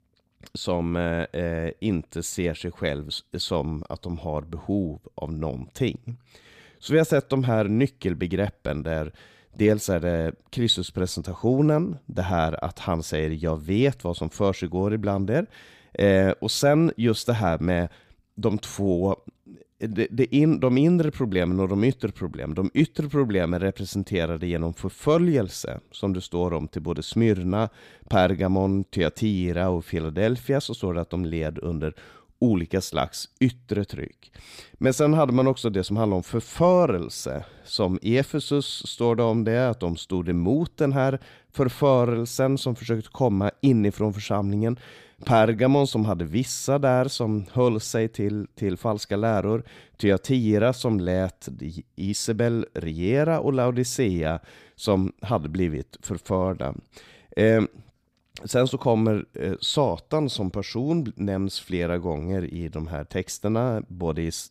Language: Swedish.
som eh, inte ser sig själv som att de har behov av någonting. Så vi har sett de här nyckelbegreppen där Dels är det Kristus-presentationen, det här att han säger jag vet vad som försiggår ibland er. Eh, och sen just det här med de två, de, in, de inre problemen och de yttre problemen. De yttre problemen representerade genom förföljelse, som det står om till både Smyrna, Pergamon, Thyatira och Philadelphia så står det att de led under olika slags yttre tryck. Men sen hade man också det som handlar om förförelse som Efesus står det om det att de stod emot den här förförelsen som försökt komma inifrån församlingen. Pergamon som hade vissa där som höll sig till till falska läror. Tyatira som lät Isabel regera och Laodicea som hade blivit förförda. Eh, Sen så kommer Satan som person, nämns flera gånger i de här texterna, både